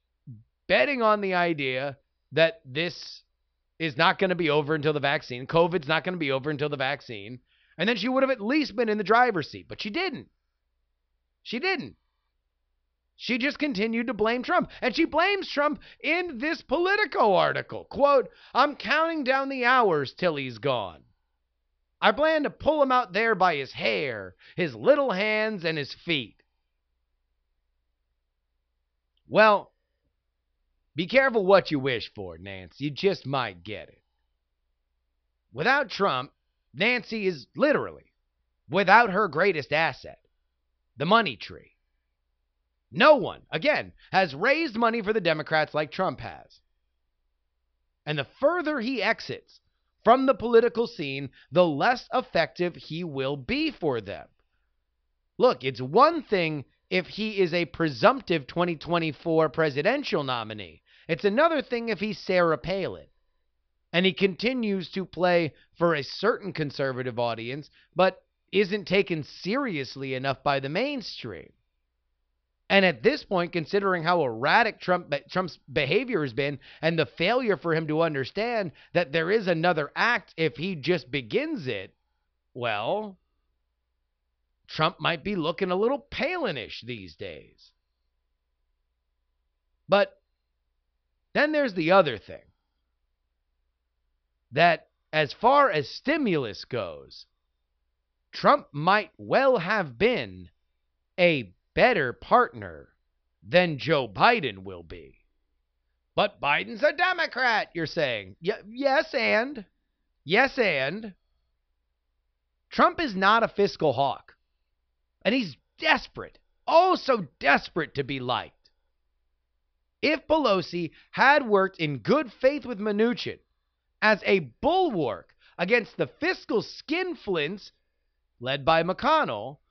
betting on the idea that this is not going to be over until the vaccine. COVID's not going to be over until the vaccine and then she would have at least been in the driver's seat but she didn't she didn't she just continued to blame trump and she blames trump in this politico article quote i'm counting down the hours till he's gone i plan to pull him out there by his hair his little hands and his feet. well be careful what you wish for nancy you just might get it without trump. Nancy is literally without her greatest asset, the money tree. No one, again, has raised money for the Democrats like Trump has. And the further he exits from the political scene, the less effective he will be for them. Look, it's one thing if he is a presumptive 2024 presidential nominee, it's another thing if he's Sarah Palin. And he continues to play for a certain conservative audience, but isn't taken seriously enough by the mainstream. And at this point, considering how erratic Trump Trump's behavior has been and the failure for him to understand that there is another act if he just begins it, well, Trump might be looking a little palin these days. But then there's the other thing. That, as far as stimulus goes, Trump might well have been a better partner than Joe Biden will be. But Biden's a Democrat, you're saying. Y- yes, and yes, and Trump is not a fiscal hawk. And he's desperate, oh, so desperate to be liked. If Pelosi had worked in good faith with Mnuchin, as a bulwark against the fiscal skinflints led by McConnell,